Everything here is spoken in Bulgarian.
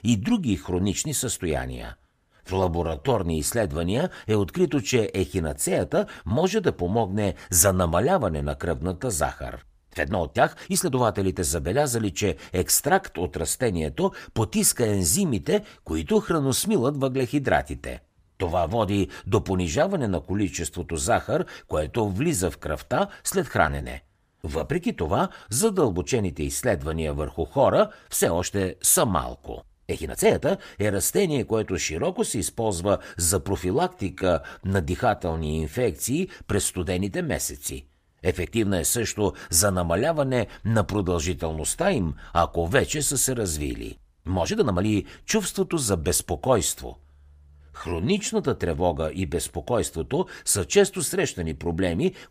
и други хронични състояния. В лабораторни изследвания е открито, че ехинацеята може да помогне за намаляване на кръвната захар. В едно от тях, изследователите забелязали, че екстракт от растението потиска ензимите, които храносмилат въглехидратите. Това води до понижаване на количеството захар, което влиза в кръвта след хранене. Въпреки това, задълбочените изследвания върху хора все още са малко. Ехинацеята е растение, което широко се използва за профилактика на дихателни инфекции през студените месеци. Ефективна е също за намаляване на продължителността им, ако вече са се развили. Може да намали чувството за безпокойство. Хроничната тревога и безпокойството са често срещани проблеми,